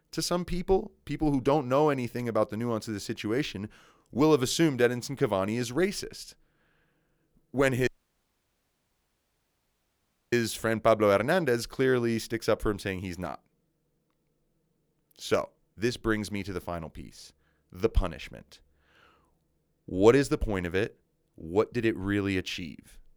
to some people. People who don't know anything about the nuance of the situation will have assumed Edinson Cavani is racist when his friend Pablo Hernandez clearly sticks up for him saying he's not. So. This brings me to the final piece the punishment. What is the point of it? What did it really achieve?